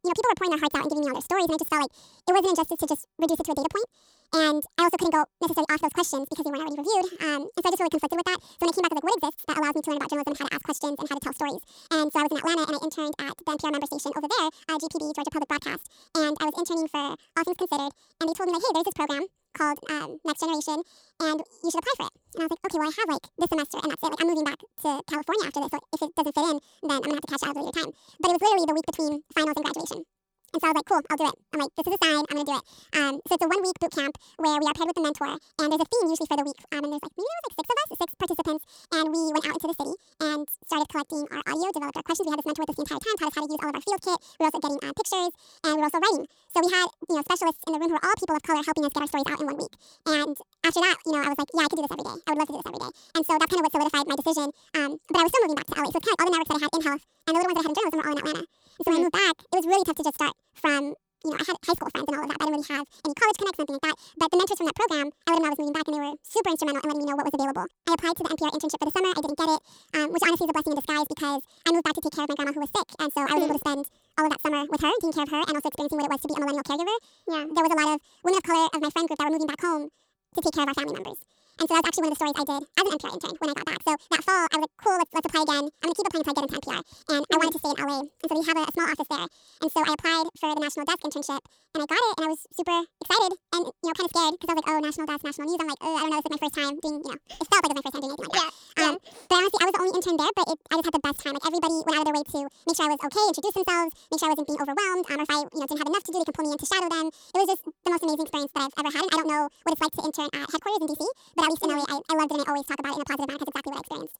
you know, people were pouring their hearts out and giving me all their stories, and I just felt like it was an injustice to just Reduce it to a data point. And I also couldn't go necessarily off those questions because they weren't already reviewed. Um, and so I just really conflicted with that. So when I came back, I was like, what exists that allows me to learn about journalism and how to ask questions and how to tell stories? And so I was in Atlanta and I interned at the NPR member station over there, uh, GPB, Georgia Public Broadcast. And I was interning for All Things Considered. And they told me, like, hey, there's this program called um, next Generation, and you should apply for it. And I was like, okay, well, I have like this semester, and that's it. Like I'm moving back to California after this. so if it doesn't fit in, then I'm gonna have to catch out of the later time. But it was literally the week between finals and graduation. And so I was like, cool, I'll do it. I'm like, this is a sign, I'm gonna do it. Um so it's a one week boot camp where we are paired with the mentor and there's a theme usually for the week um, and there's like maybe there was like six of us six participants and we went out into the city and started collecting our audio developed our questions we had this mentor with us the entire time taught us how to use all of our field kit we were also getting uh, pictures and we were also writing so we had you know specialists in the room who were all people of color helping us get our stories out in one week and after that you know i was like yeah i could do this every day i would love to do this every day and so that's kind of what solidified my decision um, but i was still moving back to la so it's kind of like all the networks that i had in health and the little ones that i had in journalism were all in atlanta and so mm-hmm. when i moved back it was really tough to just start from you know i had high school friends and all of that but i didn't really have any college connects nothing like that but the mentors from that program i let them know i was moving back and they were super instrumental in letting me know what was available i applied to the npr internship for the summer i didn't get it um, which honestly is a blessing in disguise because i moved back to take care of my grandma who was sick and so i was hmm. able to spend all of that summer with her and taking care of her and also experiencing what it was to be a millennial caregiver yeah there was a lot of women of color of my friend group that were moving back home to take care of our family members and so that was actually one of the stories I did as an NPR intern when I got back. So that fall, I was like, cool, let's let's apply again. I'm going to keep applying until I get into NPR. And mm-hmm. I wanted to stay in LA. And so they have a, a small office there. And so I applied for the National Desk internship and I got it and I was super excited and you know kind of scared cuz I was like, oh, National Desk, National News. I'm like, oh, I don't know, this is like my first time doing, you know. It felt like it was my first time doing anything like that. Yeah. Yeah. Um, But I honestly, I was the only intern there, but it—I just had the best time. Like everybody went out of their way to make sure I was okay, introduce themselves, make sure I wasn't being overwhelmed. Um, or if I, you know, didn't have enough to do, they can pull me in to shadow them. It was just the most amazing experience that I've ever had, and I don't know what it's like to intern at headquarters in D.C., but at least in mm-hmm. L.A., I, I loved it, and I always talk about it in a positive manner. Cause exactly what I experienced.